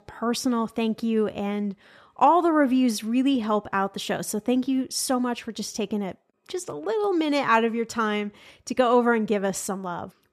personal thank you. And all the reviews really help out the show. So thank you so much for just taking it. Just a little minute out of your time to go over and give us some love.